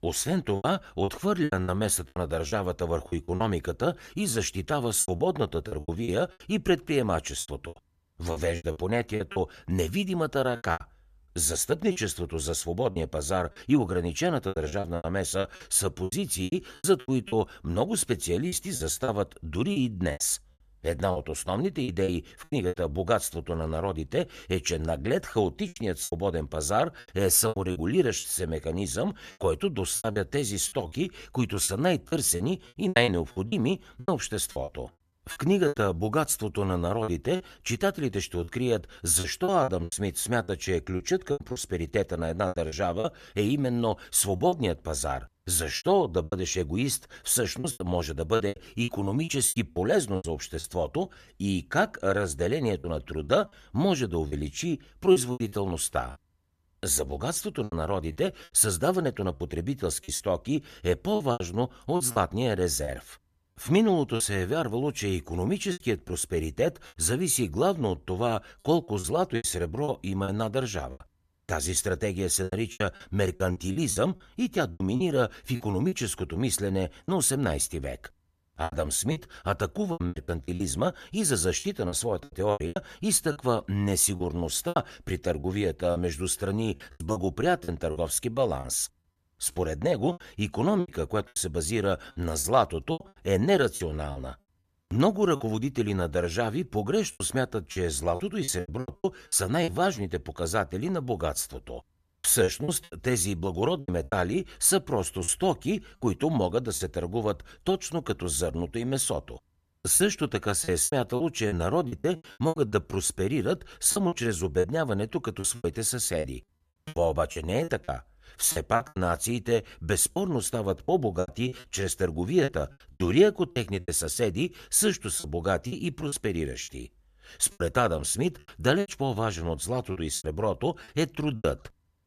Освен това, отхвърля на на държавата върху економиката и защитава свободната търговия и предприемачеството. Въвежда понятието невидимата ръка. Застъпничеството за свободния пазар и ограничената държавна намеса са позиции, зад които много специалисти застават дори и днес. Една от основните идеи в книгата Богатството на народите е, че наглед хаотичният свободен пазар е саморегулиращ се механизъм, който доставя тези стоки, които са най-търсени и най-необходими на обществото. В книгата Богатството на народите читателите ще открият защо Адам Смит смята, че ключът към просперитета на една държава е именно свободният пазар. Защо да бъдеш егоист всъщност може да бъде економически полезно за обществото и как разделението на труда може да увеличи производителността. За богатството на народите създаването на потребителски стоки е по-важно от златния резерв. В миналото се е вярвало, че економическият просперитет зависи главно от това колко злато и сребро има една държава. Тази стратегия се нарича меркантилизъм и тя доминира в економическото мислене на 18 век. Адам Смит атакува меркантилизма и за защита на своята теория изтъква несигурността при търговията между страни с благоприятен търговски баланс. Според него, економика, която се базира на златото, е нерационална. Много ръководители на държави погрешно смятат, че златото и среброто са най-важните показатели на богатството. Всъщност, тези благородни метали са просто стоки, които могат да се търгуват точно като зърното и месото. Също така се е смятало, че народите могат да просперират само чрез обедняването, като своите съседи. Това обаче не е така. Все пак, нациите безспорно стават по-богати чрез търговията, дори ако техните съседи също са богати и проспериращи. Според Адам Смит, далеч по-важен от златото и среброто е трудът.